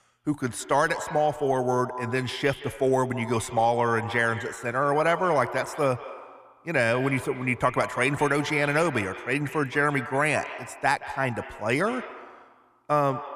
who could start at small forward and then shift to four when you go smaller and Jaren's at center or whatever. Like that's the, you know, when you, when you talk about trading for an and Ananobi or trading for a Jeremy Grant, it's that kind of player, um,